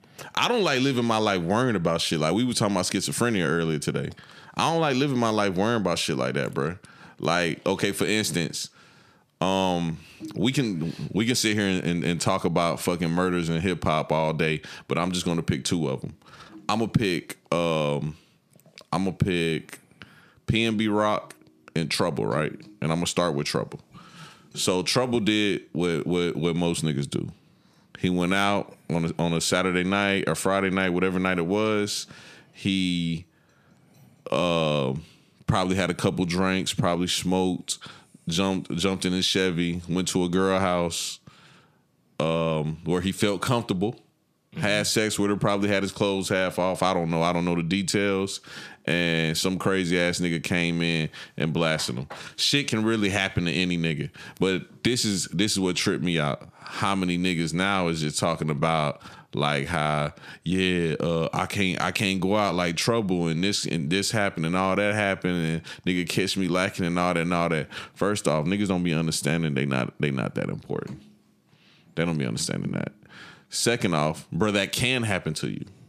I don't like living my life worrying about shit. Like we were talking about schizophrenia earlier today. I don't like living my life worrying about shit like that, bro. Like okay, for instance, um we can we can sit here and, and, and talk about fucking murders and hip hop all day, but I'm just going to pick two of them. I'm going to pick um I'm going to pick PMB Rock and Trouble, right? And I'm going to start with Trouble. So, Trouble did what, what, what most niggas do. He went out on a, on a Saturday night or Friday night, whatever night it was. He uh, probably had a couple drinks, probably smoked, jumped jumped in his Chevy, went to a girl house um, where he felt comfortable, mm-hmm. had sex with her, probably had his clothes half off. I don't know. I don't know the details. And some crazy ass nigga came in and blasted him. Shit can really happen to any nigga. But this is this is what tripped me out. How many niggas now is just talking about like how yeah, uh, I can't I can't go out like trouble and this and this happened and all that happened and nigga catch me lacking and all that and all that. First off, niggas don't be understanding they not they not that important. They don't be understanding that. Second off, bro, that can happen to you.